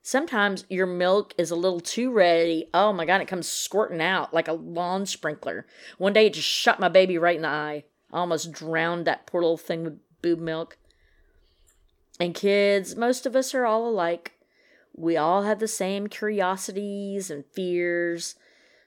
Sometimes your milk is a little too ready. Oh my god, it comes squirting out like a lawn sprinkler. One day it just shot my baby right in the eye. I almost drowned that poor little thing with boob milk. And kids, most of us are all alike. We all have the same curiosities and fears.